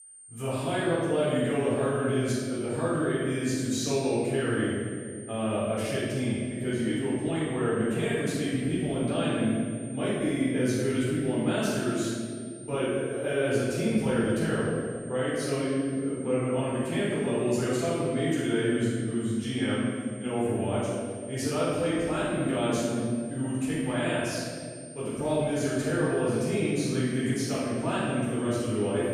the higher up the ladder you go the harder it is to, the harder it is to solo carry uh, a shit team because you get to a point where mechanically speaking people in diamond might be as good as people in masters but as a team player they're terrible right so but on a mechanical level it's like i was talking with major today who's, who's gm in overwatch and he said i've played platinum guys who would who would kick my ass but the problem is they're terrible as a team so they they get stuck in platinum for the rest of their life